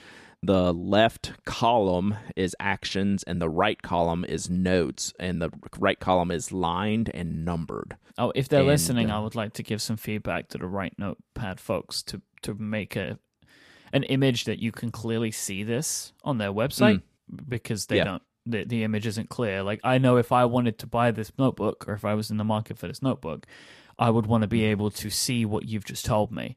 The left column is actions and the right column is notes and the right column is lined and numbered. Oh, if they're and, listening, uh, I would like to give some feedback to the right notepad folks to, to make a an image that you can clearly see this on their website mm. because they yeah. don't the the image isn't clear. Like I know if I wanted to buy this notebook or if I was in the market for this notebook, I would want to be able to see what you've just told me